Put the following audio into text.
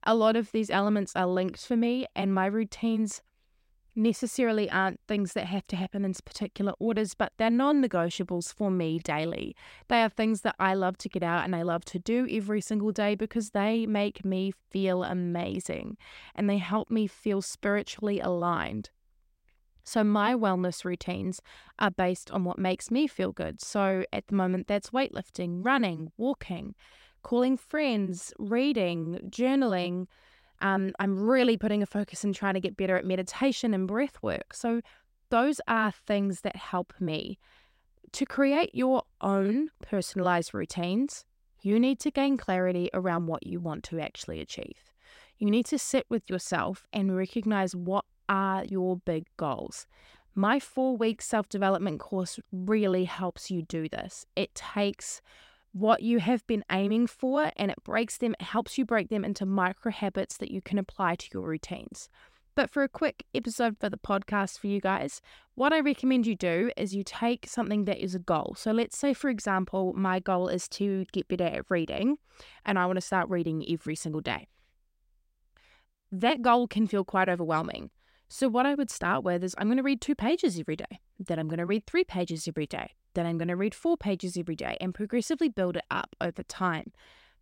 A lot of these elements are linked for me, and my routines necessarily aren't things that have to happen in particular orders, but they're non negotiables for me daily. They are things that I love to get out and I love to do every single day because they make me feel amazing and they help me feel spiritually aligned. So, my wellness routines are based on what makes me feel good. So, at the moment, that's weightlifting, running, walking calling friends, reading, journaling. Um, I'm really putting a focus in trying to get better at meditation and breath work. So those are things that help me. To create your own personalized routines, you need to gain clarity around what you want to actually achieve. You need to sit with yourself and recognize what are your big goals. My four week self development course really helps you do this. It takes what you have been aiming for, and it breaks them, it helps you break them into micro habits that you can apply to your routines. But for a quick episode for the podcast for you guys, what I recommend you do is you take something that is a goal. So, let's say for example, my goal is to get better at reading, and I want to start reading every single day. That goal can feel quite overwhelming. So, what I would start with is I'm going to read two pages every day, then I'm going to read three pages every day. That I'm going to read four pages every day and progressively build it up over time.